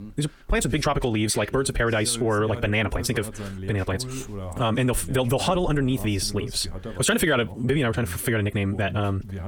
These are plants with big tropical leaves, like birds of paradise or like banana plants. Think of banana plants, um, and they'll they'll they'll huddle underneath these leaves. I was trying to figure out a. Bibby and I were trying to f- figure out a nickname that um,